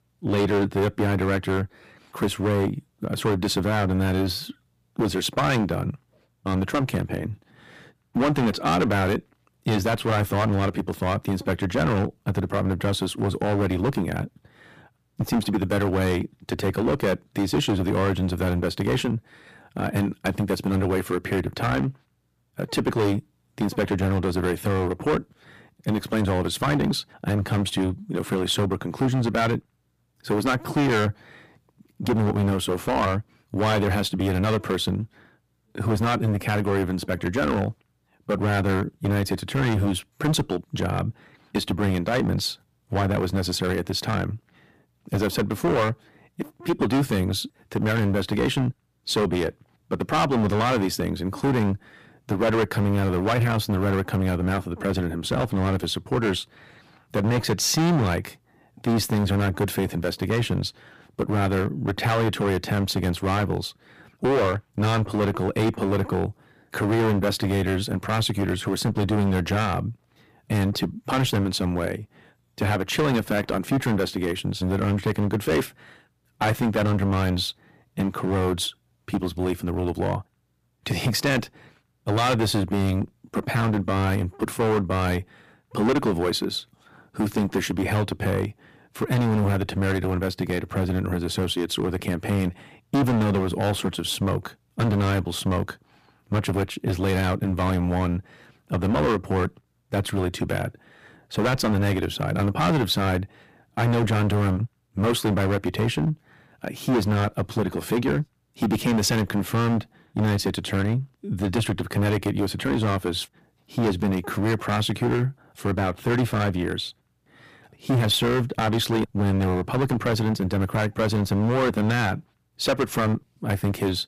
later the FBI director, Chris Wray, uh, sort of disavowed, and that is, was there spying done on the Trump campaign? One thing that's odd about it is that's what I thought, and a lot of people thought, the inspector general at the Department of Justice was already looking at. It seems to be the better way to take a look at these issues of the origins of that investigation. Uh, and I think that's been underway for a period of time. Uh, typically, the inspector general does a very thorough report and explains all of his findings and comes to you know, fairly sober conclusions about it. So it was not clear, given what we know so far, why there has to be yet another person who is not in the category of inspector general, but rather United States attorney whose principal job is to bring indictments, why that was necessary at this time. As I've said before, if people do things that merit an investigation, so be it. But the problem with a lot of these things, including the rhetoric coming out of the White House and the rhetoric coming out of the mouth of the president himself and a lot of his supporters, that makes it seem like these things are not good faith investigations, but rather retaliatory attempts against rivals or non political, apolitical career investigators and prosecutors who are simply doing their job and to punish them in some way. To have a chilling effect on future investigations and that are undertaken in good faith, I think that undermines and corrodes people's belief in the rule of law. To the extent a lot of this is being propounded by and put forward by political voices who think there should be hell to pay for anyone who had the temerity to investigate a president or his associates or the campaign, even though there was all sorts of smoke, undeniable smoke, much of which is laid out in Volume 1 of the Mueller Report, that's really too bad. So that's on the negative side. On the positive side, I know John Durham mostly by reputation. Uh, he is not a political figure. He became the Senate confirmed United States Attorney, the District of Connecticut U.S. Attorney's Office. He has been a career prosecutor for about 35 years. He has served, obviously, when there were Republican presidents and Democratic presidents, and more than that, separate from, I think, his